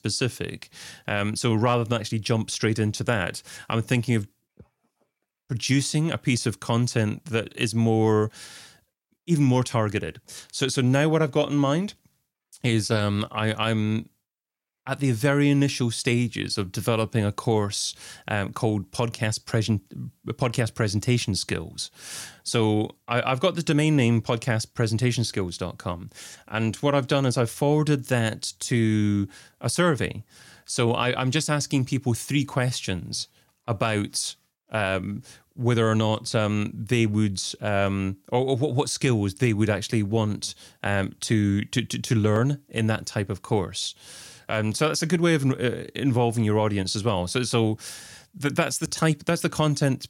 um so rather than actually jump straight into that i'm thinking of producing a piece of content that is more even more targeted. So so now what I've got in mind is um, I, I'm at the very initial stages of developing a course um, called podcast present podcast presentation skills. So I, I've got the domain name podcastpresentationskills.com and what I've done is I've forwarded that to a survey. So I, I'm just asking people three questions about um, whether or not um, they would, um, or, or what, what skills they would actually want um, to to to learn in that type of course, um, so that's a good way of uh, involving your audience as well. So, so that, that's the type, that's the content